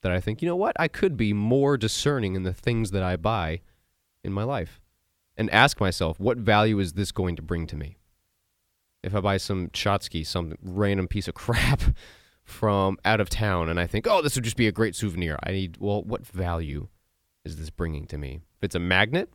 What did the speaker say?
That I think, you know what? I could be more discerning in the things that I buy in my life and ask myself, what value is this going to bring to me? If I buy some Chotsky, some random piece of crap from out of town, and I think, oh, this would just be a great souvenir, I need, well, what value is this bringing to me? If it's a magnet,